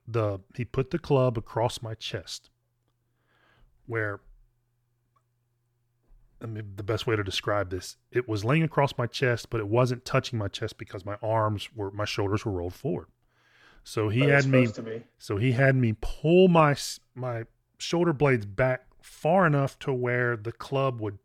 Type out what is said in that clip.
the he put the club across my chest where I mean, the best way to describe this it was laying across my chest but it wasn't touching my chest because my arms were my shoulders were rolled forward so he but had me to so he had me pull my my shoulder blades back far enough to where the club would